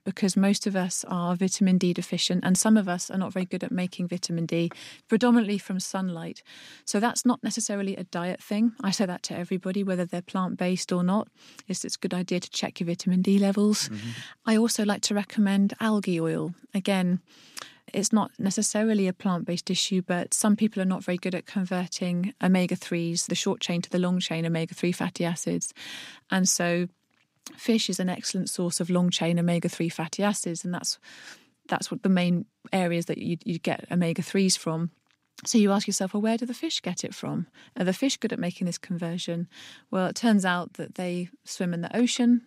because most of us are vitamin D deficient and some of us are not very good at making vitamin D, predominantly from sunlight. So that's not necessarily a diet thing. I say that to everybody, whether they're plant based or not, it's a good idea to check your vitamin D levels. Mm-hmm. I also like to recommend algae oil. Again, it's not necessarily a plant-based issue, but some people are not very good at converting omega-3s, the short chain to the long-chain omega-3 fatty acids. And so fish is an excellent source of long-chain omega-3 fatty acids, and that's that's what the main areas that you you get omega-3s from. So you ask yourself, well, where do the fish get it from? Are the fish good at making this conversion? Well, it turns out that they swim in the ocean